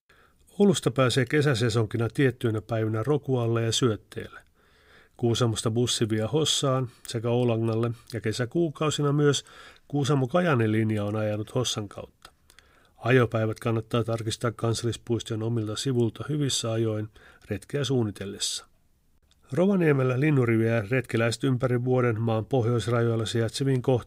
Oulusta pääsee kesäsesonkina tiettyinä päivinä Rokualle ja Syötteelle. Kuusamusta bussi vie Hossaan sekä Oulangalle ja kesäkuukausina myös kuusamu kajanin linja on ajanut Hossan kautta. Ajopäivät kannattaa tarkistaa kansallispuistojen omilta sivulta hyvissä ajoin retkeä suunnitellessa. Rovaniemellä linnuriviä retkeläiset ympäri vuoden maan pohjoisrajoilla sijaitseviin